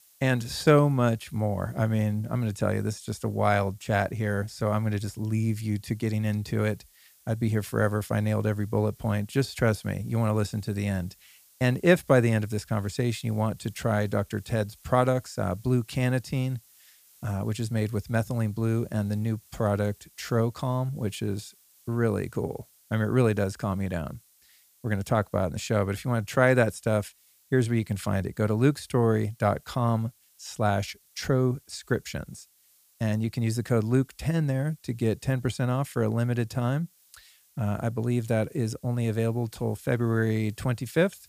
And so much more. I mean, I'm going to tell you, this is just a wild chat here. So I'm going to just leave you to getting into it. I'd be here forever if I nailed every bullet point. Just trust me, you want to listen to the end. And if by the end of this conversation, you want to try Dr. Ted's products, uh, Blue Canidine, uh, which is made with Methylene Blue, and the new product, TroCalm, which is really cool. I mean, it really does calm you down. We're going to talk about it in the show. But if you want to try that stuff, Here's where you can find it. Go to lukestory.com/slash troscriptions. And you can use the code Luke10 there to get 10% off for a limited time. Uh, I believe that is only available till February 25th.